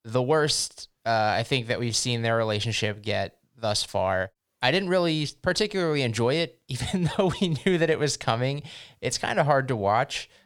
the worst, uh, I think that we've seen their relationship get thus far. I didn't really particularly enjoy it, even though we knew that it was coming. It's kind of hard to watch.